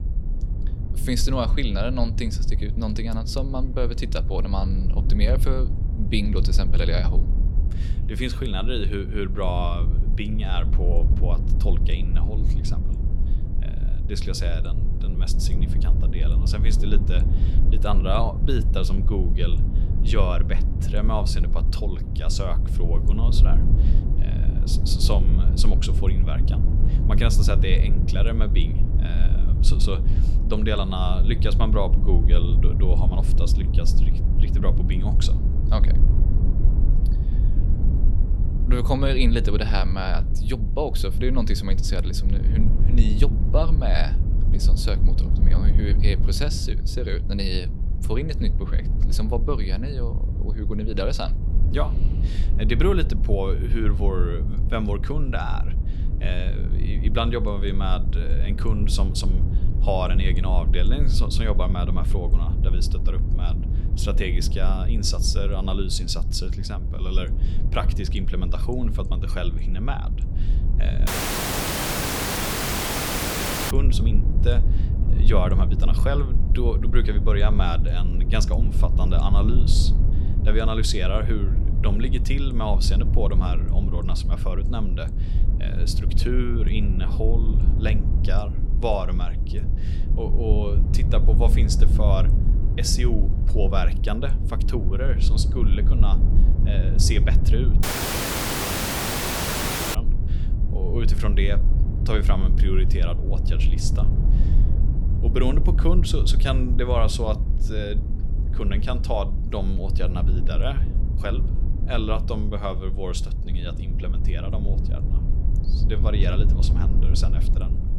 Finns det några skillnader, någonting som sticker ut, någonting annat som man behöver titta på när man optimerar för Bing då till exempel eller Yahoo? Det finns skillnader i hur, hur bra Bing är på, på att tolka innehåll till exempel. Det skulle jag säga är den, den mest signifikanta delen. Och Sen finns det lite, lite andra bitar som Google gör bättre med avseende på att tolka sökfrågorna och sådär. Eh, som, som också får inverkan. Man kan nästan säga att det är enklare med Bing. Eh, så, så de delarna, Lyckas man bra på Google, då, då har man oftast lyckats riktigt bra på Bing också. Okay. Du kommer in lite på det här med att jobba också. för Det är ju någonting som är intressant, liksom, hur, hur ni jobbar med liksom, sökmotoroptimering och hur är process ser ut när ni får in ett nytt projekt. Liksom, var börjar ni och, och hur går ni vidare sen? Ja det beror lite på hur vår, vem vår kund är. Eh, ibland jobbar vi med en kund som, som har en egen avdelning som, som jobbar med de här frågorna där vi stöttar upp med strategiska insatser, analysinsatser till exempel. Eller praktisk implementation för att man inte själv hinner med. Eh, kund som inte gör de här bitarna själv, då, då brukar vi börja med en ganska omfattande analys. Där vi analyserar hur de ligger till med avseende på de här områdena som jag förut nämnde. Struktur, innehåll, länkar, varumärke. Och, och tittar på vad finns det för SEO påverkande faktorer som skulle kunna eh, se bättre ut aktören. Och, och Utifrån det tar vi fram en prioriterad åtgärdslista. Och Beroende på kund så, så kan det vara så att eh, kunden kan ta de åtgärderna vidare själv. Eller att de behöver vår stöttning i att implementera de åtgärderna. Så Det varierar lite vad som händer sen efter den,